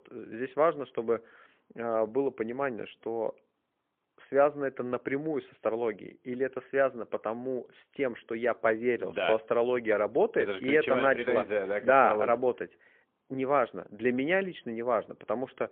здесь важно, чтобы было понимание, что связано это напрямую с астрологией. Или это связано, потому с тем, что я поверил, да. что астрология работает, это и это начало да, да, работать. Неважно. Для меня лично не важно, потому что